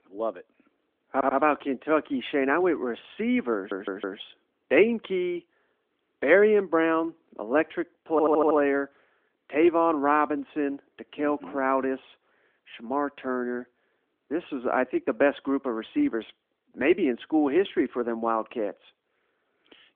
Love it. How about Kentucky, Shane? I went receivers, Dane Key. Barry and Brown, electric player, Tavon Robinson, Dekel mm-hmm. Crowdis, Shamar Turner. This is, I think, the best group of receivers, maybe in school history, for them Wildcats.